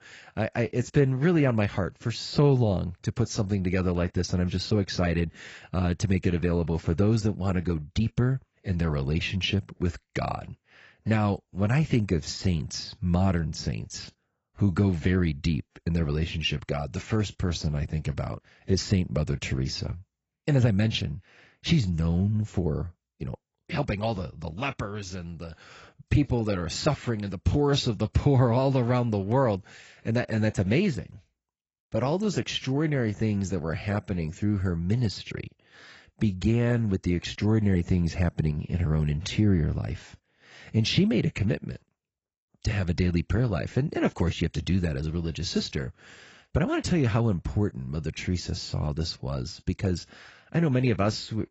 I, I it's been really on my heart for so long to put something together like this, and I'm just so excited uh, to make it available for those that want to go deeper in their relationship with God. Now, when I think of saints, modern saints who go very deep in their relationship with God, the first person I think about is Saint Mother Teresa, and as I mentioned, she's known for helping all the, the lepers and the people that are suffering and the poorest of the poor all around the world. And that and that's amazing. But all those extraordinary things that were happening through her ministry began with the extraordinary things happening in her own interior life. And she made a commitment to have a daily prayer life. And and of course you have to do that as a religious sister. But I want to tell you how important Mother Teresa saw this was because I know many of us